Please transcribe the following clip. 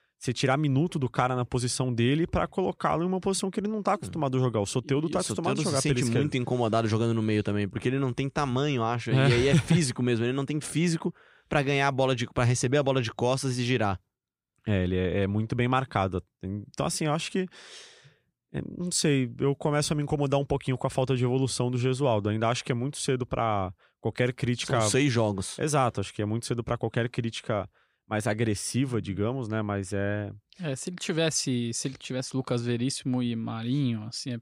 Se tirar minuto do cara na posição dele para colocá-lo em uma posição que ele não tá acostumado a jogar. O Soteldo tá e acostumado a jogar Ele se sente muito incomodado jogando no meio também, porque ele não tem tamanho, eu acho. É. E aí é físico mesmo, ele não tem físico para ganhar a bola para receber a bola de costas e girar. É, ele é, é muito bem marcado. Então assim, eu acho que não sei, eu começo a me incomodar um pouquinho com a falta de evolução do Gesualdo. Eu ainda acho que é muito cedo para qualquer crítica. São seis jogos. Exato, acho que é muito cedo para qualquer crítica. Mais agressiva, digamos, né? Mas é... é. se ele tivesse. Se ele tivesse Lucas Veríssimo e Marinho, assim,